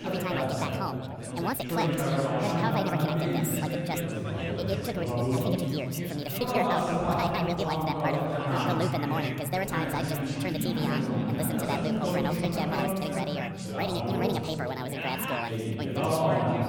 every time I'd get back home. And once it clicked, how, how have I never connected this? Like it just, it, it took, it. I think it took years for me to figure out why I really liked that part of the, the loop in the morning. Cause there were times I'd just turn the TV on. And listen to that loop over and over again while I was getting ready, or writing it even writing a paper when I was in grad school, and going to Disneyland.